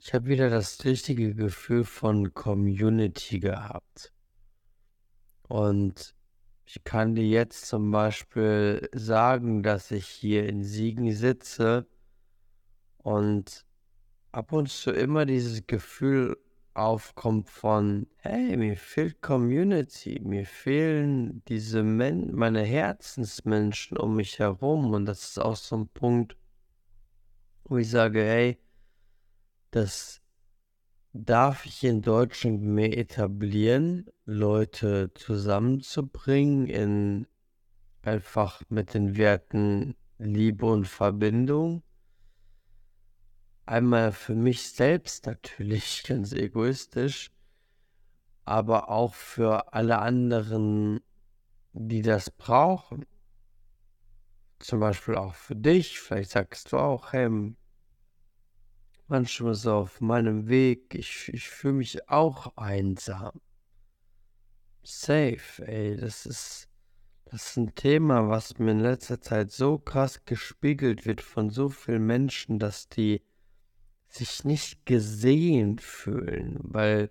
Ich habe wieder das richtige Gefühl von Community gehabt. Und ich kann dir jetzt zum Beispiel sagen, dass ich hier in Siegen sitze und ab und zu immer dieses Gefühl aufkommt von Hey, mir fehlt Community, mir fehlen diese Men- meine Herzensmenschen um mich herum. Und das ist auch so ein Punkt. Wo ich sage, ey, das darf ich in Deutschland mehr etablieren, Leute zusammenzubringen, in einfach mit den Werten Liebe und Verbindung. Einmal für mich selbst natürlich, ganz egoistisch, aber auch für alle anderen, die das brauchen. Zum Beispiel auch für dich. Vielleicht sagst du auch, hey, manchmal so auf meinem Weg, ich, ich fühle mich auch einsam. Safe, ey, das ist, das ist ein Thema, was mir in letzter Zeit so krass gespiegelt wird von so vielen Menschen, dass die sich nicht gesehen fühlen, weil.